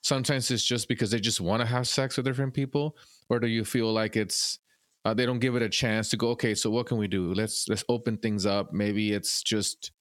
sometimes it's just because they just want to have sex with different people, or do you feel like it's uh, they don't give it a chance to go? Okay, so what can we do? Let's let's open things up. Maybe it's just